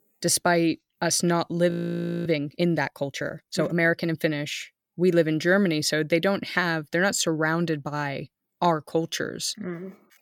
despite us not living in that culture. So, mm-hmm. American and Finnish, we live in Germany. So, they don't have, they're not surrounded by our cultures. Mm.